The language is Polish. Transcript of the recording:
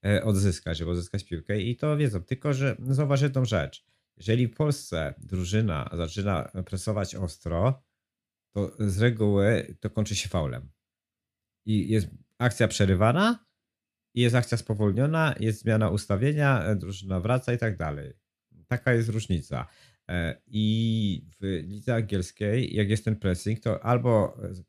e, odzyskać, żeby odzyskać piłkę i to wiedzą, tylko, że zauważę tą rzecz, jeżeli w Polsce drużyna zaczyna presować ostro, to z reguły to kończy się faulem i jest akcja przerywana i jest akcja spowolniona jest zmiana ustawienia, drużyna wraca i tak dalej, taka jest różnica i w lidze angielskiej jak jest ten pressing to albo